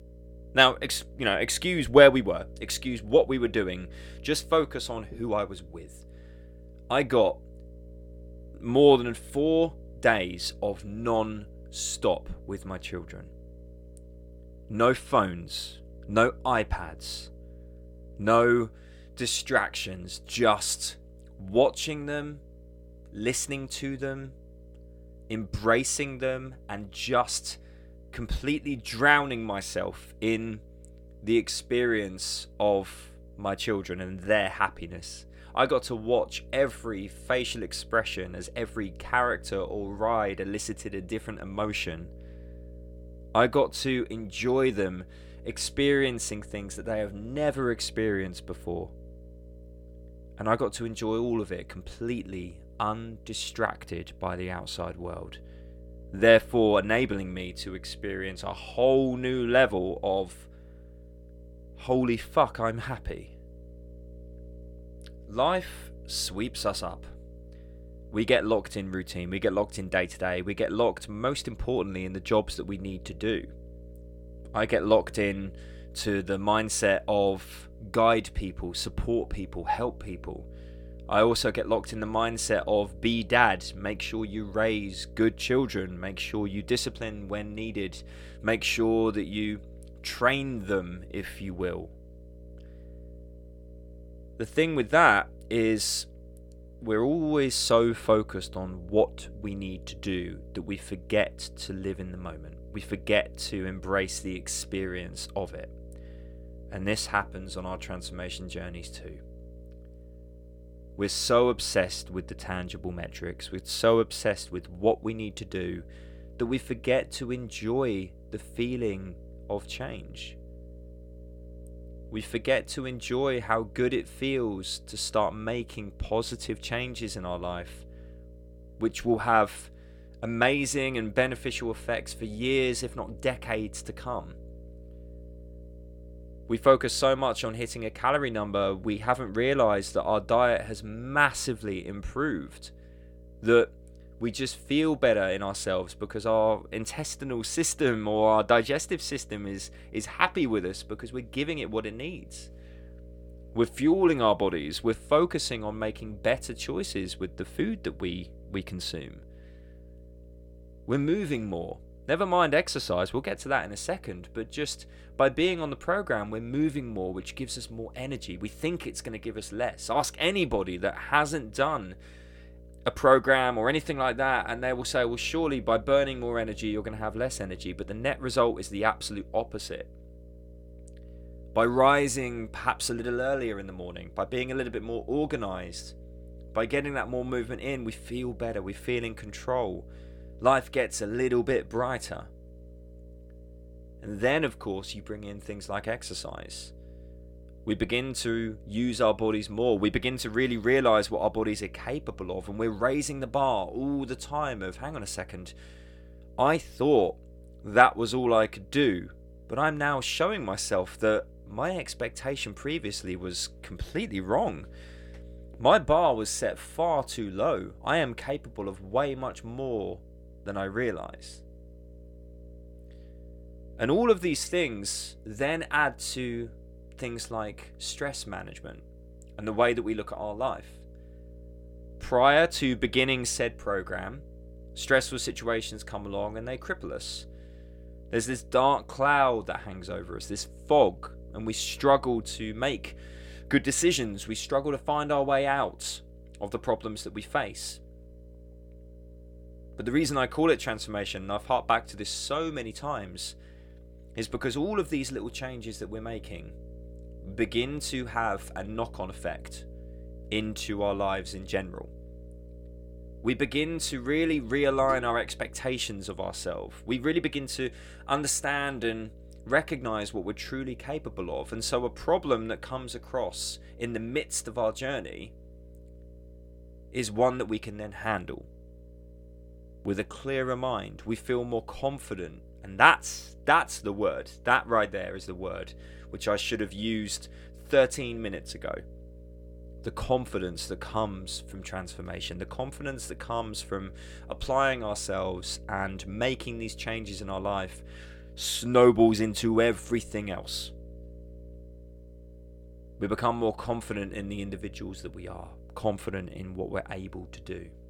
Now, ex- you know, excuse where we were, excuse what we were doing, just focus on who I was with. I got more than 4 days of non-stop with my children. No phones, no iPads, no distractions, just Watching them, listening to them, embracing them, and just completely drowning myself in the experience of my children and their happiness. I got to watch every facial expression as every character or ride elicited a different emotion. I got to enjoy them experiencing things that they have never experienced before. And I got to enjoy all of it completely undistracted by the outside world. Therefore, enabling me to experience a whole new level of holy fuck, I'm happy. Life sweeps us up. We get locked in routine, we get locked in day to day, we get locked, most importantly, in the jobs that we need to do. I get locked in. To the mindset of guide people, support people, help people. I also get locked in the mindset of be dad, make sure you raise good children, make sure you discipline when needed, make sure that you train them, if you will. The thing with that is, we're always so focused on what we need to do that we forget to live in the moment, we forget to embrace the experience of it. And this happens on our transformation journeys too. We're so obsessed with the tangible metrics. We're so obsessed with what we need to do that we forget to enjoy the feeling of change. We forget to enjoy how good it feels to start making positive changes in our life, which will have amazing and beneficial effects for years, if not decades, to come. We focus so much on hitting a calorie number, we haven't realized that our diet has massively improved. That we just feel better in ourselves because our intestinal system or our digestive system is, is happy with us because we're giving it what it needs. We're fueling our bodies, we're focusing on making better choices with the food that we, we consume. We're moving more. Never mind exercise, we'll get to that in a second. But just by being on the program, we're moving more, which gives us more energy. We think it's going to give us less. Ask anybody that hasn't done a program or anything like that, and they will say, Well, surely by burning more energy, you're going to have less energy. But the net result is the absolute opposite. By rising perhaps a little earlier in the morning, by being a little bit more organized, by getting that more movement in, we feel better, we feel in control life gets a little bit brighter and then of course you bring in things like exercise we begin to use our bodies more we begin to really realize what our bodies are capable of and we're raising the bar all the time of hang on a second i thought that was all i could do but i'm now showing myself that my expectation previously was completely wrong my bar was set far too low i am capable of way much more than I realize. And all of these things then add to things like stress management and the way that we look at our life. Prior to beginning said program, stressful situations come along and they cripple us. There's this dark cloud that hangs over us, this fog, and we struggle to make good decisions. We struggle to find our way out of the problems that we face. But the reason I call it transformation, and I've harked back to this so many times, is because all of these little changes that we're making begin to have a knock on effect into our lives in general. We begin to really realign our expectations of ourselves. We really begin to understand and recognize what we're truly capable of. And so a problem that comes across in the midst of our journey is one that we can then handle with a clearer mind we feel more confident and that's that's the word that right there is the word which i should have used 13 minutes ago the confidence that comes from transformation the confidence that comes from applying ourselves and making these changes in our life snowballs into everything else we become more confident in the individuals that we are confident in what we're able to do